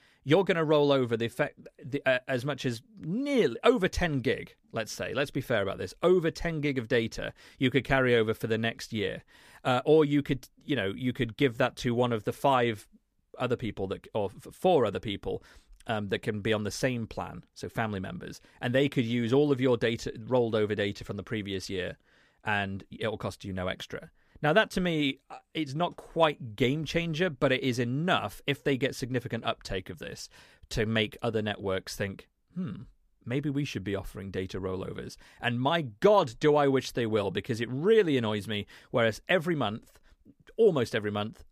you're going to roll over the effect the, uh, as much as nearly over 10 gig. Let's say, let's be fair about this. Over 10 gig of data you could carry over for the next year, uh, or you could, you know, you could give that to one of the five other people that, or f- four other people um, that can be on the same plan. So family members, and they could use all of your data, rolled over data from the previous year, and it'll cost you no extra. Now that to me it's not quite game changer but it is enough if they get significant uptake of this to make other networks think hmm maybe we should be offering data rollovers and my god do i wish they will because it really annoys me whereas every month almost every month